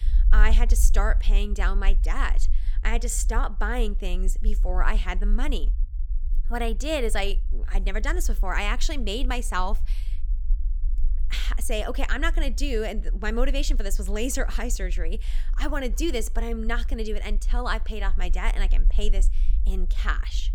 I had to start paying down my debt. I had to stop buying things before I had the money what i did is i i'd never done this before i actually made myself say okay i'm not going to do and my motivation for this was laser eye surgery i want to do this but i'm not going to do it until i paid off my debt and i can pay this in cash